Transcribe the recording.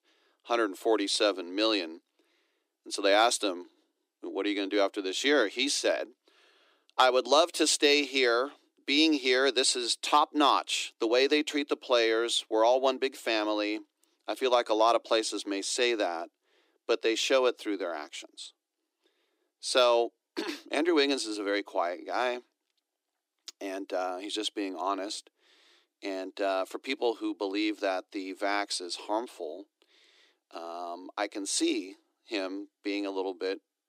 million and so they asked him what are you going to do after this year he said i would love to stay here being here this is top notch the way they treat the players we're all one big family i feel like a lot of places may say that but they show it through their actions so andrew wiggins is a very quiet guy and uh, he's just being honest and uh, for people who believe that the Vax is harmful, um, I can see him being a little bit,